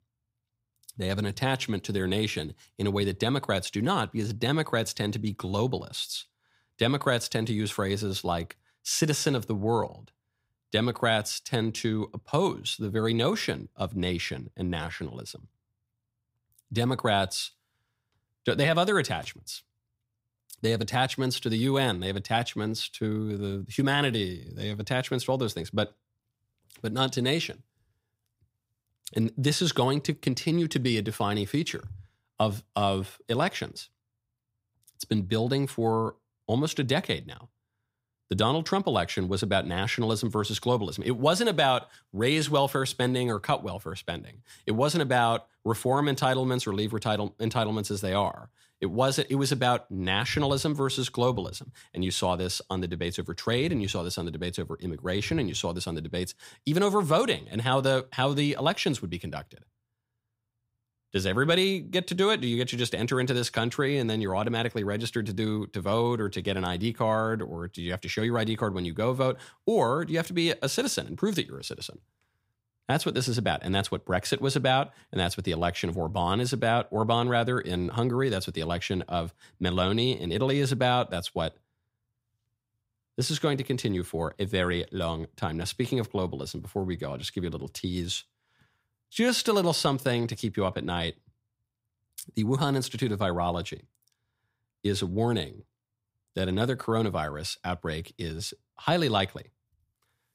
they have an attachment to their nation in a way that democrats do not because democrats tend to be globalists democrats tend to use phrases like citizen of the world democrats tend to oppose the very notion of nation and nationalism democrats they have other attachments they have attachments to the un they have attachments to the humanity they have attachments to all those things but, but not to nation and this is going to continue to be a defining feature of of elections it's been building for almost a decade now the Donald Trump election was about nationalism versus globalism. It wasn't about raise welfare spending or cut welfare spending. It wasn't about reform entitlements or leave retitle- entitlements as they are. It was, it was about nationalism versus globalism. And you saw this on the debates over trade and you saw this on the debates over immigration and you saw this on the debates even over voting and how the, how the elections would be conducted. Does everybody get to do it? Do you get to just enter into this country and then you're automatically registered to do to vote or to get an ID card? Or do you have to show your ID card when you go vote? Or do you have to be a citizen and prove that you're a citizen? That's what this is about. And that's what Brexit was about. And that's what the election of Orban is about, Orban rather, in Hungary. That's what the election of Meloni in Italy is about. That's what this is going to continue for a very long time. Now, speaking of globalism, before we go, I'll just give you a little tease. Just a little something to keep you up at night. The Wuhan Institute of Virology is warning that another coronavirus outbreak is highly likely,